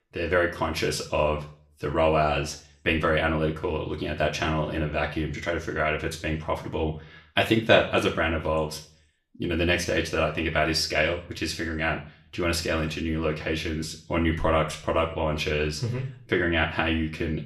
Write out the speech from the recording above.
they're very conscious of the ROAS being very analytical, looking at that channel in a vacuum to try to figure out if it's being profitable. I think that as a brand evolves, you know, the next stage that I think about is scale, which is figuring out, do you want to scale into new locations or new products product launches mm-hmm. figuring out how you can